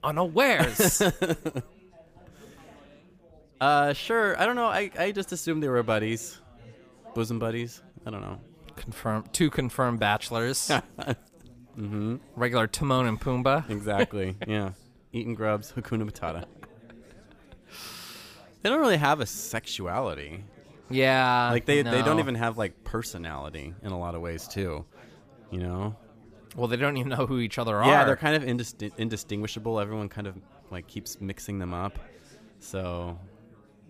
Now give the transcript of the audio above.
unawares. uh, sure. I don't know. I, I just assumed they were buddies, bosom buddies. I don't know. Confirmed, two confirmed bachelors. mm-hmm. Regular Timon and Pumbaa. Exactly. Yeah, eating grubs, Hakuna Matata. they don't really have a sexuality. Yeah, like they no. they don't even have like personality in a lot of ways too, you know. Well, they don't even know who each other are. Yeah, they're kind of indistingu- indistinguishable. Everyone kind of like keeps mixing them up. So,